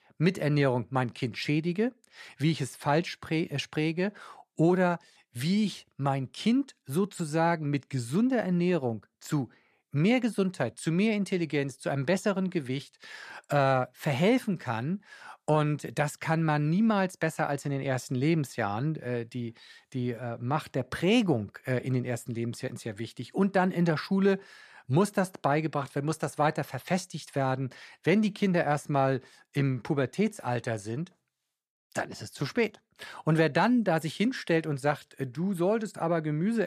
mit Ernährung mein Kind schädige, wie ich es falsch erspräge oder wie ich mein Kind sozusagen mit gesunder Ernährung zu mehr Gesundheit, zu mehr Intelligenz, zu einem besseren Gewicht äh, verhelfen kann. Und das kann man niemals besser als in den ersten Lebensjahren. Äh, die die äh, Macht der Prägung äh, in den ersten Lebensjahren ist ja wichtig. Und dann in der Schule muss das beigebracht werden, muss das weiter verfestigt werden, wenn die Kinder erstmal im Pubertätsalter sind. Dann ist es zu spät. Und wer dann da sich hinstellt und sagt, du solltest aber Gemüse